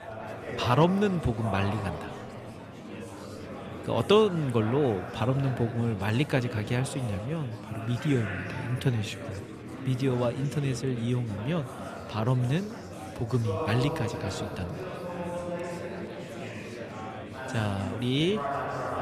발 없는 복음 말리 간다. 그 어떤 걸로 발 없는 복음을 말리까지 가게 할수 있냐면 바로 미디어입니다. 인터넷이고요. 미디어와 인터넷을 이용하면 발 없는 복음이 말리까지갈수 있다는 거. 네. 자, 우리